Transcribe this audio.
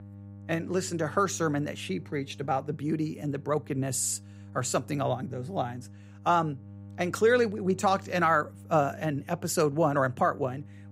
and listen to her sermon that she preached about the beauty and the brokenness, or something along those lines. Um, and clearly, we, we talked in our uh, in episode one or in part one,